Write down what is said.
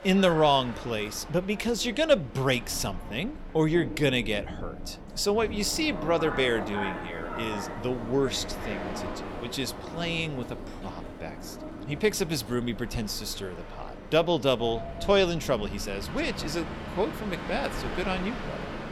in the wrong place, but because you're going to break something. Or you're gonna get hurt. So what you see, brother Bear, doing here is the worst thing to do, which is playing with a prop backstage. He picks up his broom, he pretends to stir the pot. Double double, toil and trouble, he says, which is a quote from Macbeth. So good on you, brother.